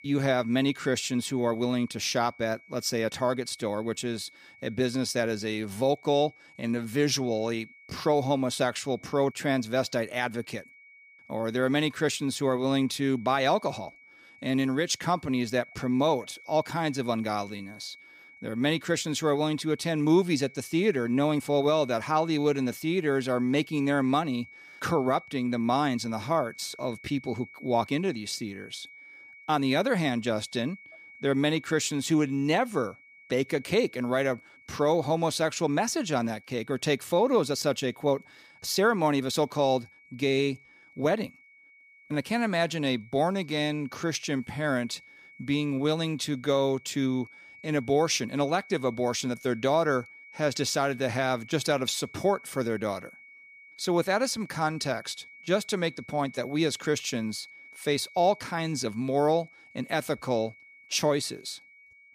you have many Christians who are willing to shop at, let's say, a Target store, which is a business that is a vocal and visually pro homosexual, pro transvestite advocate. Or there are many Christians who are willing to buy alcohol. And in rich companies that promote all kinds of ungodliness, there are many Christians who are willing to attend movies at the theater, knowing full well that Hollywood and the theaters are making their money, corrupting the minds and the hearts of people who walk into these theaters. On the other hand, Justin, there are many Christians who would never bake a cake and write a pro-homosexual message on that cake, or take photos at such a quote ceremony of a so-called gay wedding. And I can't imagine a born again Christian parent being willing to go to an abortion, an elective abortion that their daughter has decided to have just out of support for their daughter. So, with that some context, just to make the point that we as Christians face all kinds of moral and ethical choices,